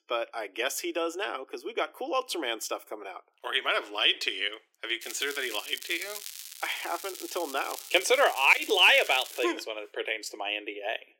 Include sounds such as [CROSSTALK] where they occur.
but I guess he does now because we've got cool Ultraman stuff coming out. Or he might have lied to you. Have you considered that he lied to you? I haven't until now. Consider i lie about things [LAUGHS] when it pertains to my NDA.